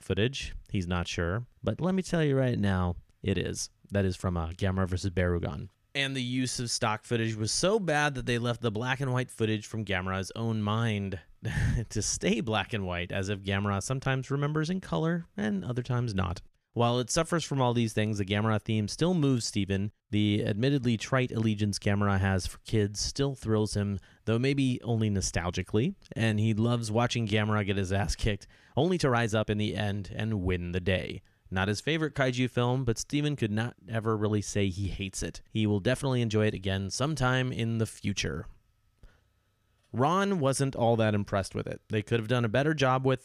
footage. He's not sure. But let me tell you right now, it is. That is from uh, Gamera vs. Barugon. And the use of stock footage was so bad that they left the black and white footage from Gamera's own mind. to stay black and white, as if Gamera sometimes remembers in color and other times not. While it suffers from all these things, the Gamera theme still moves Steven. The admittedly trite allegiance Gamera has for kids still thrills him, though maybe only nostalgically. And he loves watching Gamera get his ass kicked, only to rise up in the end and win the day. Not his favorite kaiju film, but Steven could not ever really say he hates it. He will definitely enjoy it again sometime in the future. Ron wasn't all that impressed with it. They could have done a better job with